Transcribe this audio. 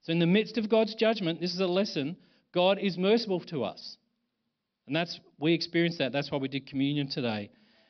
So in the midst of God's judgment, this is a lesson, God is merciful to us. And that's we experienced that. That's why we did communion today.